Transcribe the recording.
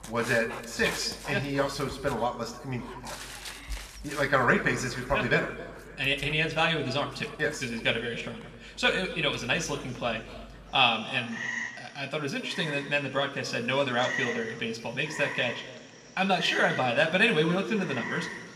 was at six, six. and yeah. he also spent a lot less. Time. I mean, like on a rate basis, he was probably yeah. better, and he adds value with his arm too. Yes, because he's got a very strong arm. So it, you know, it was a nice looking play, um, and I thought it was interesting. And then the broadcast said, no other outfielder in baseball makes that catch. I'm not sure I buy that, but anyway, we looked into the numbers,